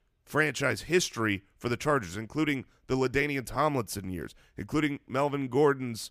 franchise history for the Chargers, including the Ladanian Tomlinson years, including Melvin Gordon's